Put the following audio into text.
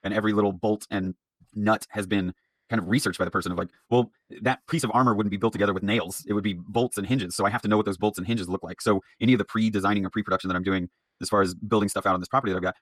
and every little bolt and nut has been kind of researched by the person of like well that piece of armor wouldn't be built together with nails. It would be bolts and hinges. So I have to know what those bolts and hinges look like. So any of the pre designing or pre production that I'm doing, as far as building stuff out on this property that I've got,